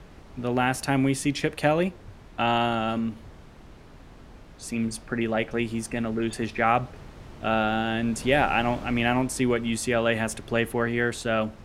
the last time we see chip kelly um seems pretty likely he's going to lose his job uh, and yeah i don't i mean i don't see what ucla has to play for here so